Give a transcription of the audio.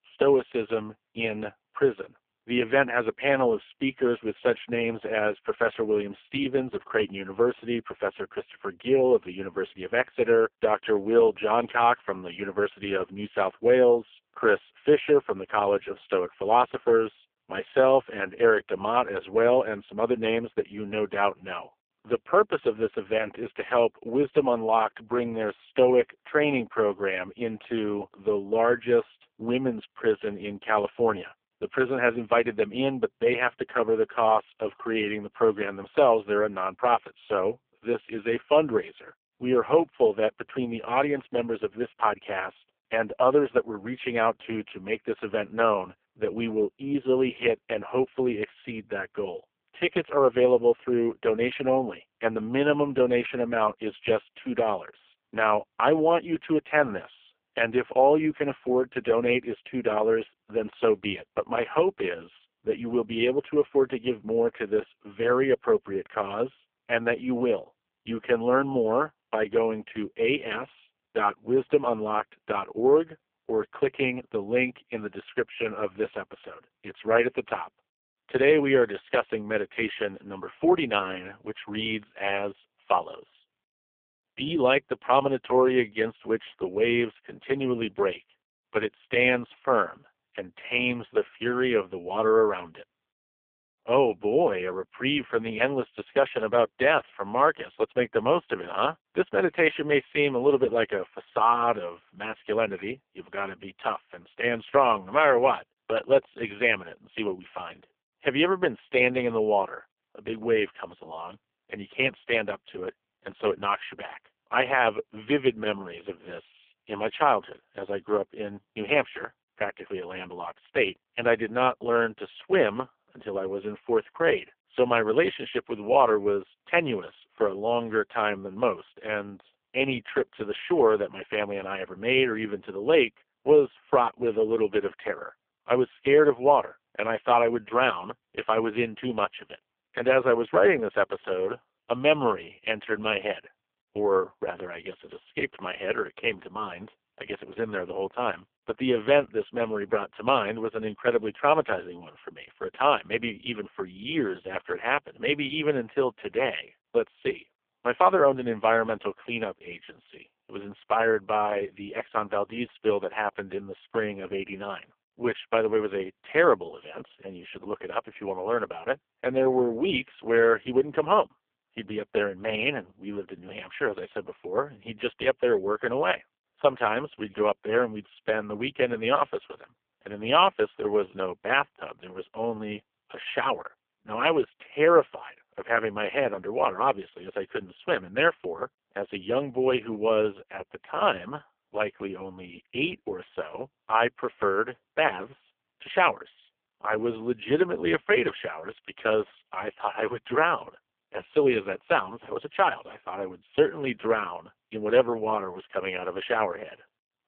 Stoicism in Prison. The event has a panel of speakers with such names as Professor William Stevens of Creighton University, Professor Christopher Gill of the University of Exeter, Dr. Will Johncock from the University of New South Wales, Chris Fisher from the College of Stoic Philosophers, myself and Eric DeMott as well, and some other names that you no doubt know. The purpose of this event is to help Wisdom Unlocked bring their Stoic training program into the largest women's prison in California the prison has invited them in but they have to cover the costs of creating the program themselves they're a nonprofit so this is a fundraiser we are hopeful that between the audience members of this podcast and others that we're reaching out to to make this event known that we will easily hit and hopefully exceed that goal tickets are available through donation only and the minimum donation amount is just $2 now i want you to attend this and if all you can afford to donate is two dollars, then so be it. But my hope is that you will be able to afford to give more to this very appropriate cause, and that you will. You can learn more by going to as.wisdomunlocked.org or clicking the link in the description of this episode. It's right at the top. Today we are discussing meditation number forty nine, which reads as follows. Be like the promontory against which the waves continually break, but it stands firm and tames the fury of the water around it. Oh boy, a reprieve from the endless discussion about death from Marcus. Let's make the most of it, huh? This meditation may seem a little bit like a facade of masculinity. You've got to be tough and stand strong no matter what. But let's examine it and see what we find. Have you ever been standing in the water? A big wave comes along, and you can't stand up to it. And so it knocks you back. I have vivid memories of this in my childhood, as I grew up in New Hampshire, practically a landlocked state, and I did not learn to swim until I was in fourth grade. So my relationship with water was tenuous for a longer time than most, and any trip to the shore that my family and I ever made, or even to the lake, was fraught with a little bit of terror. I was scared of water, and I thought I would drown if I was in too much of it. And as I was writing this episode, a memory entered my head. Or rather, I guess it escaped my head or it came to mind. I guess it was in there the whole time. But the event this memory brought to mind was an incredibly traumatizing one for me for a time, maybe even for years after it happened, maybe even until today. Let's see. My father owned an environmental cleanup agency. It was inspired by the Exxon Valdez spill that happened in the spring of 89, which, by the way, was a terrible event, and you should look it up if you want to learn about it. And there were weeks where he wouldn't come home. He'd be up there in Maine, and we lived in New Hampshire, as I said before, and he'd just be up there working away. Sometimes we'd go up there and we'd spend the weekend in the office with him. And in the office, there was no bathtub, there was only a shower. Now, I was terrified of having my head underwater, obviously, as I couldn't swim. And therefore, as a young boy who was at the time likely only eight or so, I preferred baths to showers. I was legitimately afraid of showers because I thought I would drown. As silly as that sounds, I was a child. I thought I would certainly drown in whatever water was coming out of a shower head.